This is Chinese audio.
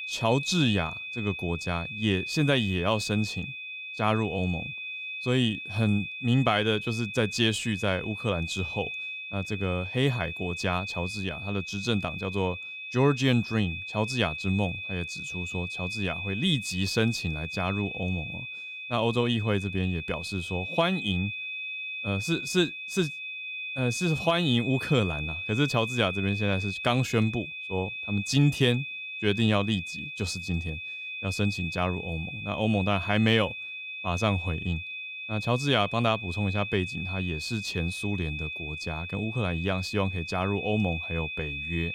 乔治亚这个国家也现在也要申请加入欧盟。所以很明白的，就是在接续在乌克兰之后，那这个黑海国家乔治亚，它的执政党叫做 Georgian Dream（ 乔治亚之梦），他也指出说，乔治亚会立即申请来加入欧盟哦、喔。那欧洲议会这边也表示说，欢迎，呃，是是是，呃，是欢迎乌克兰呐。可是乔治亚这边现在是刚宣布说，他们今天决定要立即，就是今天要申请加入欧盟。那欧盟当然还没有马上回应。那乔治亚帮大家补充一下背景，它也是前苏联的国家，跟乌克兰一样，希望可以加入欧盟，还有北约